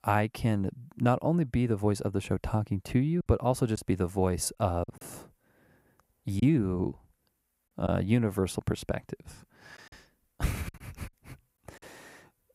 I can not only be the voice of the show talking to you, but also just be the voice of you, a uh, universal perspective.